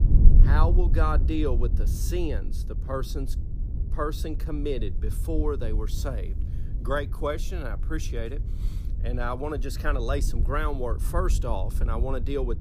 how will God deal with the sins the person's person committed before they were saved? Great question, I appreciate it. And I want to just kind of lay some groundwork. First off, and I want to deal